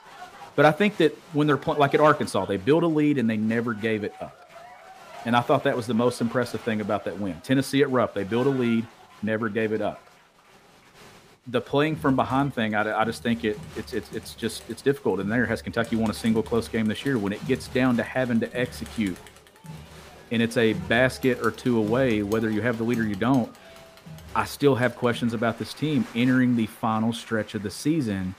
But I think that when they're playing, like at Arkansas, they build a lead and they never gave it up, and I thought that was the most impressive thing about that win. Tennessee at Rupp, they build a lead, never gave it up. The playing from behind thing, I, I just think it—it's—it's it's, just—it's difficult. And there has Kentucky won a single close game this year when it gets down to having to execute, and it's a basket or two away. Whether you have the lead or you don't. I still have questions about this team entering the final stretch of the season.